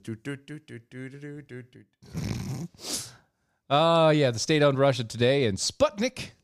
do do do. do, do, do, do, do, do, do. Ah, uh, yeah, the state-owned Russia today and Sputnik,